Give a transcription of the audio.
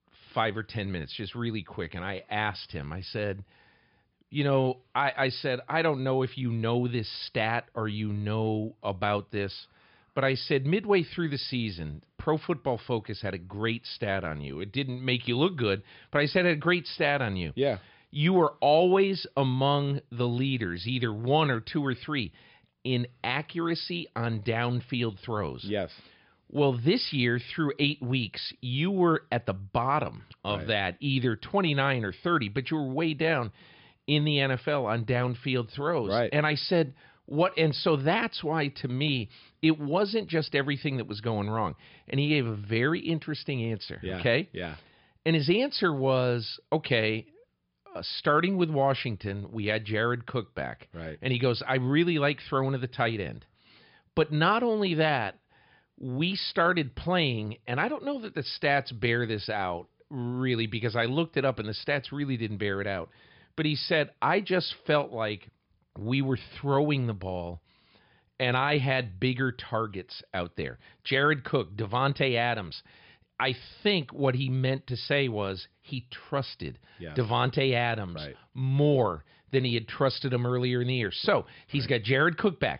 five or 10 minutes, just really quick. And I asked him, I said, you know, I, I said, I don't know if you know this stat or you know about this, but I said, midway through the season, Pro Football Focus had a great stat on you. It didn't make you look good, but I said, it had a great stat on you. Yeah. You were always among the leaders, either one or two or three. In accuracy on downfield throws. Yes. Well, this year through eight weeks, you were at the bottom of that, either 29 or 30, but you were way down in the NFL on downfield throws. And I said, What? And so that's why to me, it wasn't just everything that was going wrong. And he gave a very interesting answer. Okay. Yeah. And his answer was, Okay. Uh, starting with Washington, we had Jared Cook back. Right. And he goes, I really like throwing to the tight end. But not only that, we started playing. And I don't know that the stats bear this out, really, because I looked it up and the stats really didn't bear it out. But he said, I just felt like we were throwing the ball and I had bigger targets out there. Jared Cook, Devontae Adams. I think what he meant to say was he trusted yes. Devonte Adams right. more than he had trusted him earlier in the year. So he's right. got Jared Cook